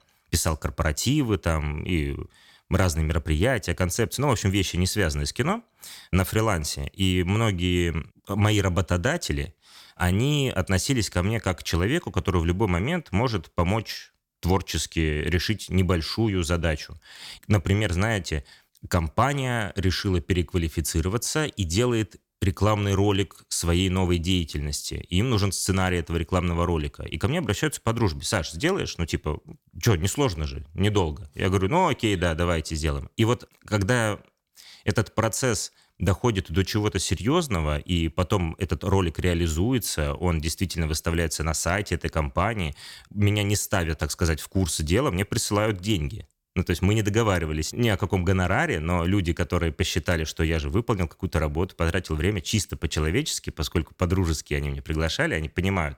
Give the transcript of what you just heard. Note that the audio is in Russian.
писал корпоративы там и разные мероприятия, концепции, ну, в общем, вещи, не связанные с кино, на фрилансе. И многие мои работодатели, они относились ко мне как к человеку, который в любой момент может помочь творчески решить небольшую задачу. Например, знаете, компания решила переквалифицироваться и делает рекламный ролик своей новой деятельности, им нужен сценарий этого рекламного ролика, и ко мне обращаются по дружбе Саш, сделаешь, ну типа, чё, не сложно же, недолго, я говорю, ну окей, да, давайте сделаем. И вот когда этот процесс доходит до чего-то серьезного и потом этот ролик реализуется, он действительно выставляется на сайте этой компании, меня не ставят, так сказать, в курс дела, мне присылают деньги. Ну, то есть мы не договаривались ни о каком гонораре, но люди, которые посчитали, что я же выполнил какую-то работу, потратил время чисто по-человечески, поскольку по-дружески они меня приглашали, они